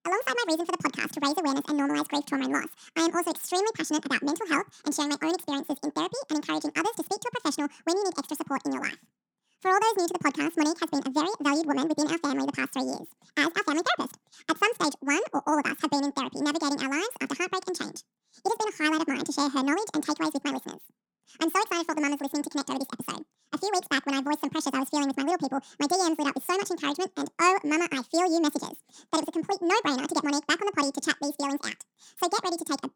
Alongside my reason for the podcast to raise awareness and normalize grief, trauma, and loss, I am also extremely passionate about mental health and sharing my own experiences in therapy and encouraging others to speak to a professional when you need extra support in your life. For all those new to the podcast, Monique has been a very valued woman within our family the past three years. As our family therapist, at some stage, one or all of us have been in therapy navigating our lives after heartbreak and change. It has been a highlight of mine to share her knowledge and takeaways with my listeners. I'm so excited for all the mamas listening to Connect over this episode. A few weeks back when I voiced some pressures I was feeling with my little people, my DMs lit up with so much encouragement and oh mama, I feel you messages, that it was a complete no-brainer to get Monique back on the potty to chat these feelings out. So get ready to take a